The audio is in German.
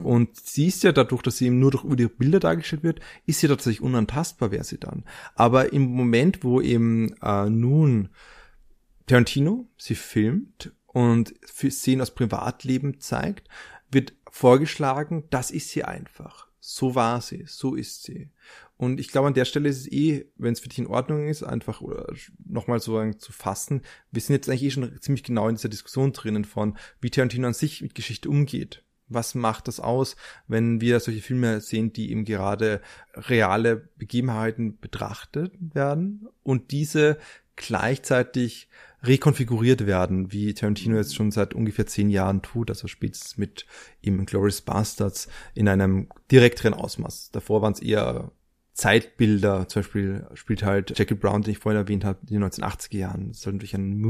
Und sie ist ja dadurch, dass sie eben nur durch die Bilder dargestellt wird, ist sie tatsächlich unantastbar, wer sie dann. Aber im Moment, wo eben äh, nun Tarantino sie filmt und für Szenen aus Privatleben zeigt, wird vorgeschlagen, das ist sie einfach. So war sie, so ist sie. Und ich glaube, an der Stelle ist es eh, wenn es für dich in Ordnung ist, einfach nochmal so zu fassen. Wir sind jetzt eigentlich eh schon ziemlich genau in dieser Diskussion drinnen von, wie Tarantino an sich mit Geschichte umgeht. Was macht das aus, wenn wir solche Filme sehen, die eben gerade reale Begebenheiten betrachtet werden und diese gleichzeitig rekonfiguriert werden, wie Tarantino jetzt schon seit ungefähr zehn Jahren tut, also spätestens mit ihm Glorious Bastards in einem direkteren Ausmaß. Davor waren es eher Zeitbilder zum Beispiel spielt halt Jackie Brown, den ich vorhin erwähnt habe, die 1980er Jahren. Das ist natürlich ein